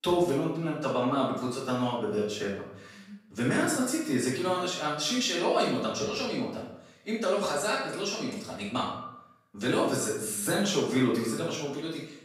טוב ולא נותנים להם את הבמה בקבוצות הנוער בבאר שבע. Mm-hmm. ומאז רציתי זה כאילו האנשים, האנשים שלא רואים אותם שלא שומעים אותם אם אתה לא חזק אז לא שומעים אותך נגמר. ולא וזה מה שהוביל אותי וזה גם מה שהוביל אותי